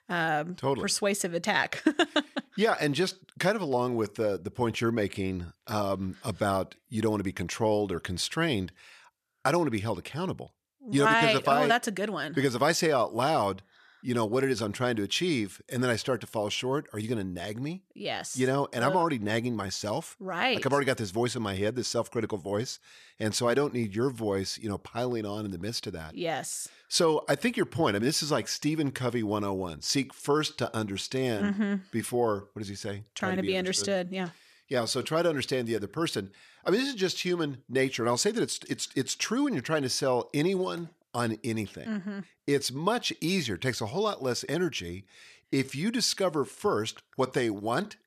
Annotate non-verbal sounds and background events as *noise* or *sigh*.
um, totally. persuasive attack. *laughs* yeah, and just kind of along with the, the point you're making um, about you don't want to be controlled or constrained, I don't want to be held accountable. You know, right. if oh, I, that's a good one. Because if I say out loud, you know what it is i'm trying to achieve and then i start to fall short are you going to nag me yes you know and so, i'm already nagging myself right like i've already got this voice in my head this self-critical voice and so i don't need your voice you know piling on in the midst of that yes so i think your point i mean this is like stephen covey 101 seek first to understand mm-hmm. before what does he say trying, trying to, to be, be understood. understood yeah yeah so try to understand the other person i mean this is just human nature and i'll say that it's it's it's true when you're trying to sell anyone on anything, mm-hmm. it's much easier. takes a whole lot less energy if you discover first what they want,